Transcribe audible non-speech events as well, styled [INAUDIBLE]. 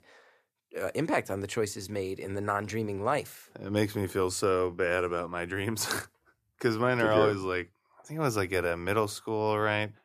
uh, impact on the choices made in the non dreaming life. It makes me feel so bad about my dreams because [LAUGHS] mine are always like I think it was like at a middle school, right?